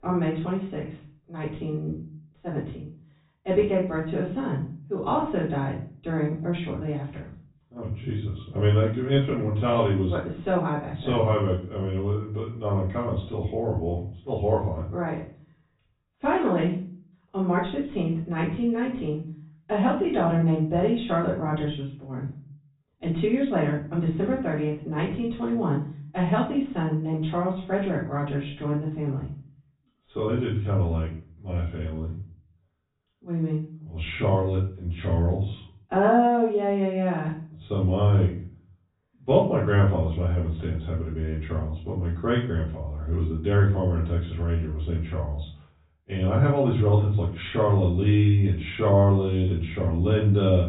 on May twenty sixth, nineteen seventeen, Ebby gave birth to a son, who also died during or shortly after. Oh, Jesus. I mean, that infant mortality was... So high back so then. So high back. I mean, it was, but not uncommon. Still horrible. Still horrifying. Right. Finally, on March 15th, 1919, a healthy daughter named Betty Charlotte Rogers was born. And two years later, on December 30th, 1921, a healthy son named Charles Frederick Rogers joined the family. So they did kind of like my family. What do you mean? Well, Charlotte and Charles... Oh, yeah, yeah, yeah. So, my both my grandfathers my happenstance happened to be named Charles, but my great grandfather, who was a dairy farmer and a Texas Ranger, was named Charles. And I have all these relatives like Charlotte Lee and Charlotte and Charlinda,